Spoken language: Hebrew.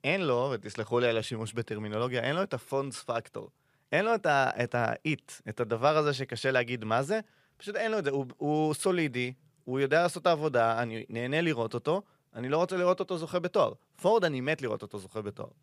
אין לו, ותסלחו לי על השימוש בטרמינולוגיה, אין לו את הפונס פקטור, אין לו את ה-it, את, את הדבר הזה שקשה להגיד מה זה, פשוט אין לו את זה, הוא, הוא סולידי, הוא יודע לעשות עבודה, אני נהנה לראות אותו, אני לא רוצה לראות אותו זוכה בתואר. פורד, אני מת לראות אותו זוכה בתואר.